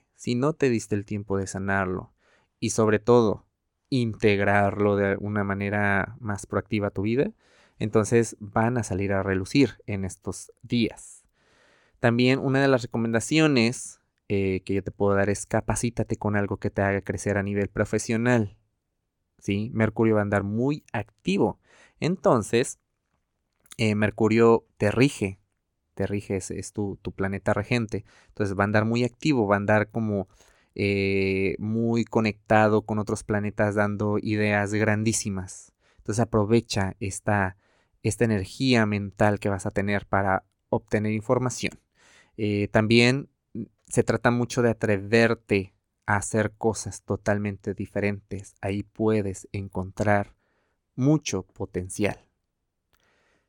si no te diste el tiempo de sanarlo y sobre todo integrarlo de una manera más proactiva a tu vida, entonces van a salir a relucir en estos días. También una de las recomendaciones eh, que yo te puedo dar es capacítate con algo que te haga crecer a nivel profesional. ¿Sí? Mercurio va a andar muy activo. Entonces, eh, Mercurio te rige, te rige, es, es tu, tu planeta regente. Entonces va a andar muy activo, va a andar como eh, muy conectado con otros planetas dando ideas grandísimas. Entonces aprovecha esta, esta energía mental que vas a tener para obtener información. Eh, también se trata mucho de atreverte. A hacer cosas totalmente diferentes ahí puedes encontrar mucho potencial